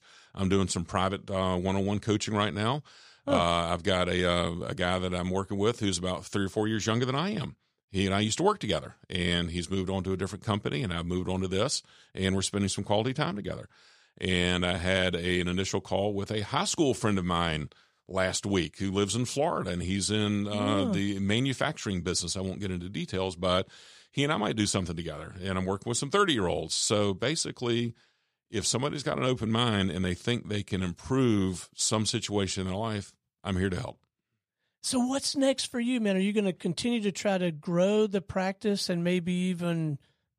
I'm doing some private uh, one-on-one coaching right now. Oh. Uh, I've got a uh, a guy that I'm working with who's about three or four years younger than I am. He and I used to work together, and he's moved on to a different company, and I've moved on to this, and we're spending some quality time together. And I had a, an initial call with a high school friend of mine last week who lives in Florida and he's in uh, the manufacturing business. I won't get into details, but he and I might do something together and I'm working with some 30 year olds. So basically, if somebody's got an open mind and they think they can improve some situation in their life, I'm here to help. So what's next for you, man? Are you going to continue to try to grow the practice and maybe even